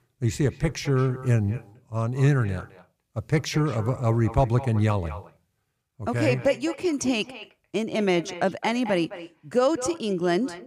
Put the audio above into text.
you see a picture in on internet, a picture of a, a Republican yelling. Okay? okay, but you can take an image of anybody. Go to England,